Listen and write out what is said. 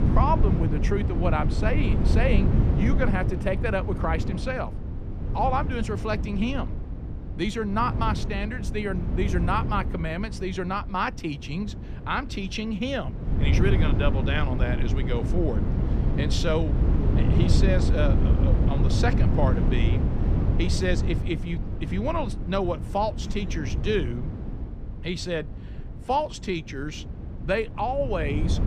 problem with the truth of what I'm saying, saying you're going to have to take that up with Christ Himself. All I'm doing is reflecting Him. These are not my standards. They are these are not my commandments. These are not my teachings. I'm teaching Him, and He's really going to double down on that as we go forward. And so." He says uh, uh, on the second part of B, he says, if, if, you, if you want to know what false teachers do, he said, false teachers, they always,